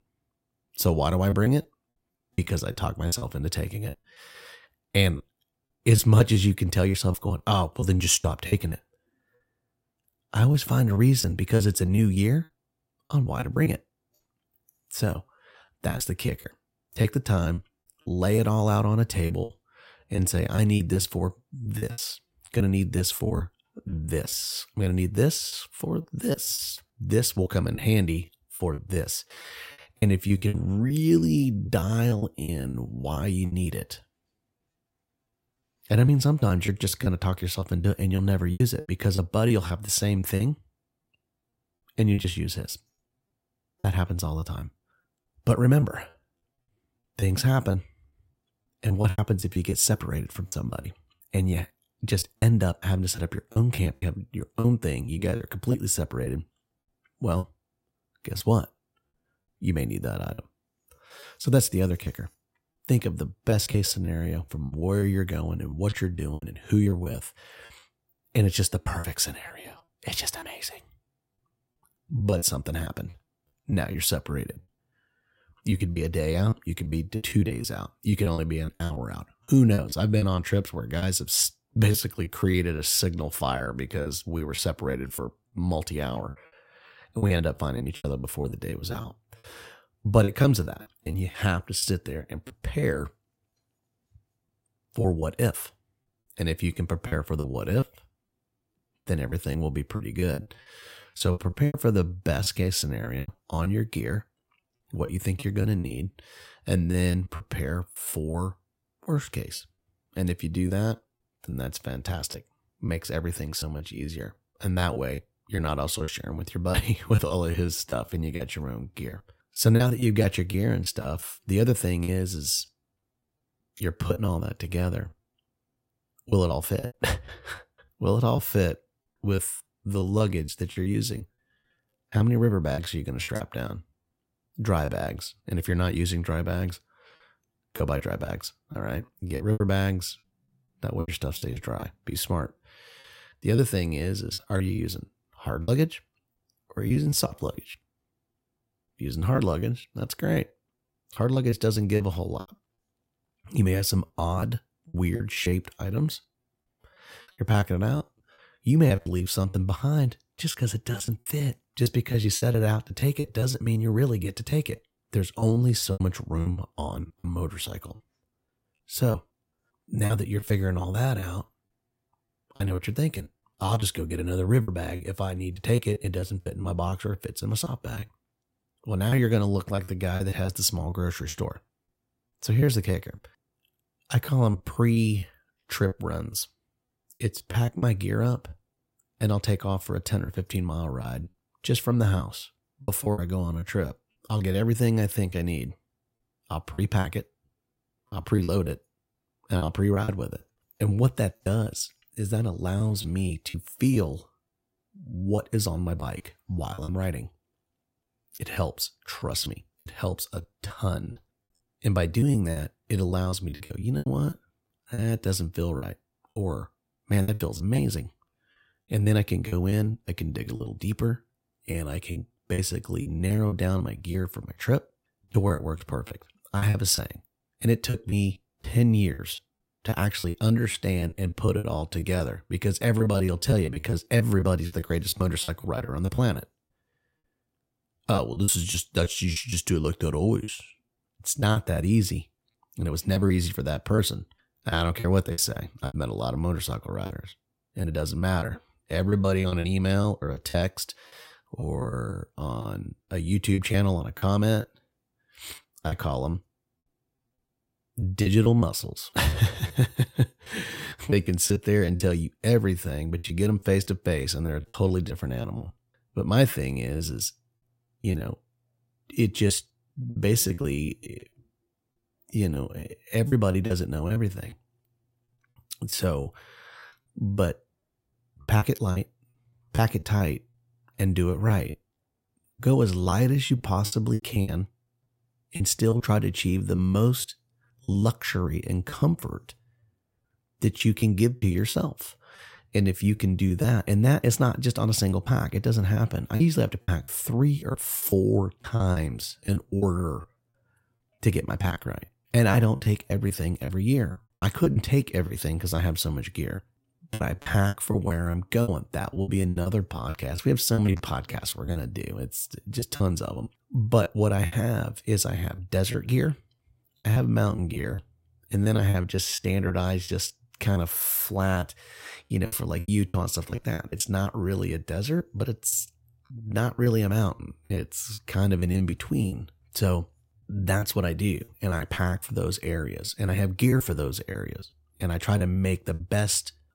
So why do I bring it? Because I talk myself into taking it. And as much as you can tell yourself going, oh, well, then just stop taking it. I always find a reason because it's a new year on why to bring it. So, that's the kicker. Take the time, lay it all out on a table and say I need this for this. Gonna need this for this. I'm gonna need this for this. This will come in handy for this. And if you can really dial in why you need it, and I mean, sometimes you're just going to talk yourself into it and you'll never use it because a buddy will have the same thing and you just use his. That happens all the time. But remember, things happen. And what happens if you get separated from somebody and you just end up having to set up your own camp? You have your own thing. You guys are completely separated. Well, guess what? You may need that item. So that's the other kicker think of the best case scenario from where you're going and what you're doing and who you're with and it's just the perfect scenario it's just amazing but something happened now you're separated you could be a day out you could be two days out you can only be an hour out who knows i've been on trips where guys have basically created a signal fire because we were separated for multi-hour and we end up finding each other before the day was out but it comes to that and you have to sit there and prepare for what if. And if you can prepare for the what if, then everything will be pretty good. So prepare for the best case scenario on your gear, what you think you're going to need, and then prepare for worst case. And if you do that, then that's fantastic. Makes everything so much easier. And that way you're not also sharing with your buddy with all of his stuff and you got your own gear. So now that you've got your gear and stuff, the other thing is, is you're putting all that together. Will it all fit? Will it all fit with the luggage that you're using? How many river bags are you going to strap down? Dry bags. And if you're not using dry bags, go buy dry bags. All right. Get river bags. That way your stuff stays dry. Be smart. The other thing is, is are you using hard luggage or are you using soft luggage? Using hard luggage—that's great. Hard luggage doesn't give a whole lot. You may have some odd, weird-shaped items. You're packing it out. You may have to leave something behind just because it doesn't fit. Just because you set it out to take it doesn't mean you really get to take it. There's only so much room on a motorcycle. So, now that you're figuring all that out, I know what you're thinking. I'll just go get another river bag if I need to take it. It doesn't fit in my box, or it fits in my soft bag. Well now you're going to look like the guy that has the small grocery store. So here's the kicker. I call them pre-trip runs. It's pack my gear up and I'll take off for a 10 or 15 mile ride just from the house before I go on a trip. I'll get everything I think I need. I'll pre-pack it. I'll pre-load it and I'll pre-ride with it. And what that does is that allows me to feel what is on my bike while I'm riding. It helps. Trust me, it helps a ton. And by doing that, it allows me to go, you know what? That doesn't feel right. Or, man, that feels amazing. And then I can go in, I can dig a little deeper, and I can basically narrow down my gear for my trip to where it works perfect. I have a saying. And it took me 10 years to actually understand and put it all together because everybody will tell you, because everybody's the greatest motorcycle rider on the planet. Oh, well, this is just that you should just do it like that always. It's not that easy, and it was never easy for that person. I don't care what they say. I've met a lot of motorcycle riders, and it doesn't matter. Everybody on an email or a text or on a YouTube channel, on a comment, I call them digital muscles. they can sit there and tell you everything, but you get them face to face, and they're a totally different animal. But my thing is, is you know, it just basically, you know, everybody doesn't know everything. So, but pack it light, pack it tight, and do it right. Go as light as you possibly can and still try to achieve the most luxury and comfort that you can give to yourself and if you can do that and that it's not just on a single pack it doesn't happen i usually have to pack three or four times in order to get my pack right and i don't take everything every year i couldn't take everything because i have so much gear but i pack for where i'm going that will be another podcast we have so many podcasts we're going to do it's just tons of them but what i have is i have desert gear i have mountain gear and then i have just standardized just Kind of flat, you know, for like Utah and stuff like that. It's not really a desert, but it's not really a mountain. It's kind of an in between. So that's what I do. And I pack for those areas and I have gear for those areas. And I try to make the best